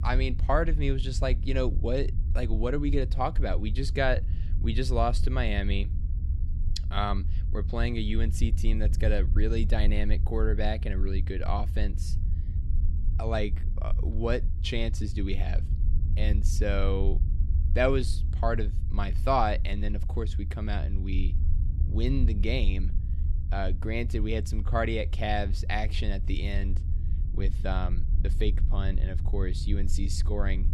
i mean part of me was just like you know what like what are we gonna talk about we just got we just lost to Miami. Um, we're playing a UNC team that's got a really dynamic quarterback and a really good offense. Like, what chances do we have? And so that was part of my thought. And then, of course, we come out and we win the game. Uh, granted, we had some cardiac calves action at the end with um, the fake punt. And of course, UNC scoring